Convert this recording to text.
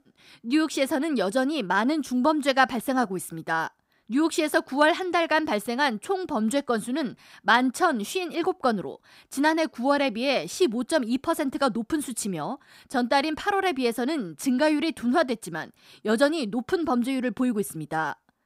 뉴욕시에서는 여전히 많은 중범죄가 발생하고 있습니다. 뉴욕시에서 9월 한 달간 발생한 총 범죄 건수는 1,057건으로 지난해 9월에 비해 15.2%가 높은 수치며 전달인 8월에 비해서는 증가율이 둔화됐지만 여전히 높은 범죄율을 보이고 있습니다.